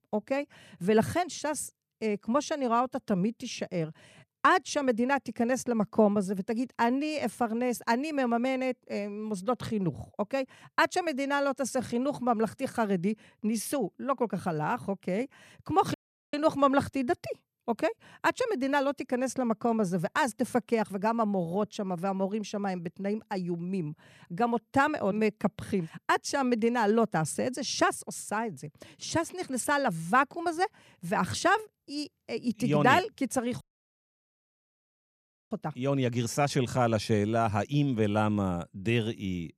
אוקיי? ולכן שס, כמו שאני רואה אותה, תמיד תישאר. עד שהמדינה תיכנס למקום הזה ותגיד, אני אפרנס, אני מממנת מוסדות חינוך, אוקיי? עד שהמדינה לא תעשה חינוך ממלכתי חרדי, ניסו, לא כל כך הלך, אוקיי? כמו חינוך ממלכתי דתי. אוקיי? Okay? עד שהמדינה לא תיכנס למקום הזה, ואז תפקח, וגם המורות שם והמורים שם הם בתנאים איומים. גם אותם מאוד מקפחים. עד שהמדינה לא תעשה את זה, ש"ס עושה את זה. ש"ס נכנסה לוואקום הזה, ועכשיו היא, היא תגדל כי צריך אותה. יוני, הגרסה שלך על השאלה האם ולמה דרעי